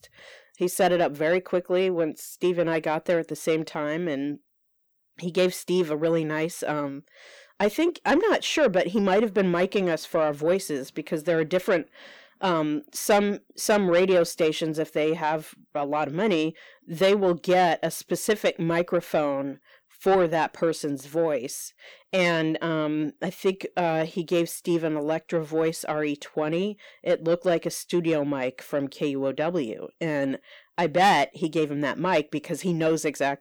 he set it up very quickly when Steve and I got there at the same time, and he gave Steve a really nice. Um, I think I'm not sure, but he might have been miking us for our voices because there are different um, some some radio stations. If they have a lot of money, they will get a specific microphone for that person's voice. And um I think uh he gave Steve an Electro Voice RE20. It looked like a studio mic from KUOW. And I bet he gave him that mic because he knows